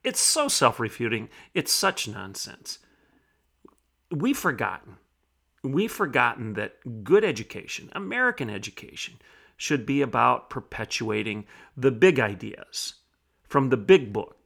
it's so self refuting. it's such nonsense. we've forgotten. we've forgotten that good education, american education, should be about perpetuating the big ideas from the big